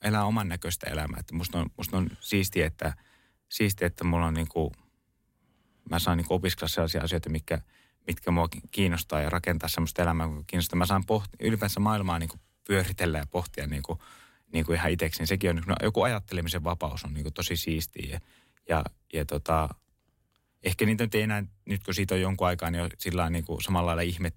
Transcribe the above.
elää oman näköistä elämää. Että musta, on, musta on siistiä, että, siistiä, että mulla on niin mä saan niin opiskella sellaisia asioita, mitkä, mitkä mua kiinnostaa ja rakentaa sellaista elämää, kun kiinnostaa. Mä saan pohti, ylipäänsä maailmaa niin pyöritellä ja pohtia niin niinku ihan itseksi. Sekin on, joku ajattelemisen vapaus on niinku tosi siistiä. Ja, ja, ja, tota, ehkä niitä nyt ei enää, nyt kun siitä on jonkun aikaa, niin jo sillä niinku samalla lailla